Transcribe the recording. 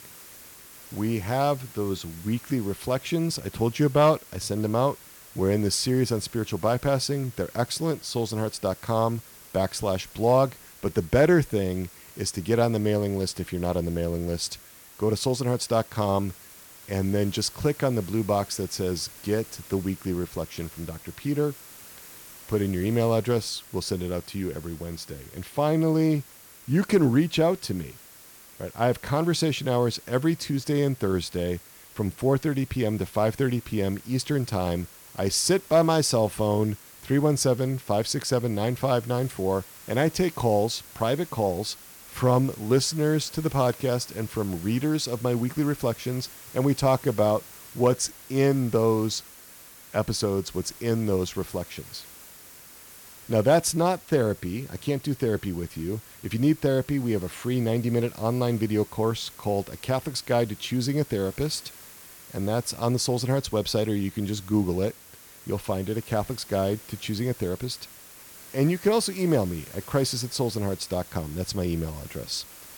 We have those weekly reflections I told you about. I send them out. We're in this series on spiritual bypassing, they're excellent, soulsandhearts.com backslash blog but the better thing is to get on the mailing list if you're not on the mailing list go to soulsandhearts.com and then just click on the blue box that says get the weekly reflection from dr peter put in your email address we'll send it out to you every wednesday and finally you can reach out to me right, i have conversation hours every tuesday and thursday from 4.30 p.m to 5.30 p.m eastern time I sit by my cell phone, 317 567 9594, and I take calls, private calls, from listeners to the podcast and from readers of my weekly reflections. And we talk about what's in those episodes, what's in those reflections. Now, that's not therapy. I can't do therapy with you. If you need therapy, we have a free 90 minute online video course called A Catholic's Guide to Choosing a Therapist and that's on the souls and hearts website or you can just google it you'll find it a catholics guide to choosing a therapist and you can also email me at crisis.soulsandhearts.com at that's my email address